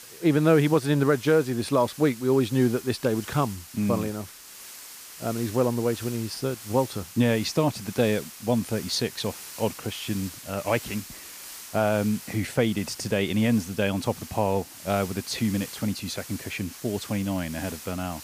even though he wasn't in the red jersey this last week we always knew that this day would come mm. funnily enough um, and he's well on the way to winning his third walter yeah he started the day at one thirty six off odd christian uh, iking um, who faded today and he ends the day on top of the pile uh, with a two minute, 22 second cushion, 429 ahead of Bernal.